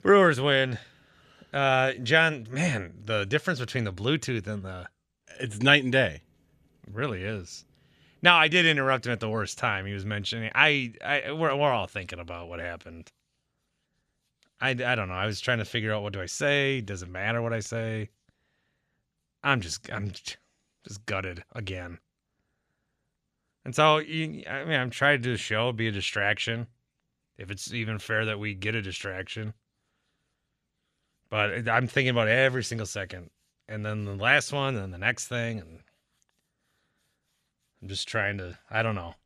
Brewers win. Uh, John, man, the difference between the Bluetooth and the—it's night and day, really is. Now, I did interrupt him at the worst time. He was mentioning I—I I, we're, we're all thinking about what happened. I—I I don't know. I was trying to figure out what do I say. Does it matter what I say? I'm just I'm just gutted again. And so I mean, I'm trying to do a show be a distraction. If it's even fair that we get a distraction but i'm thinking about it every single second and then the last one and then the next thing and i'm just trying to i don't know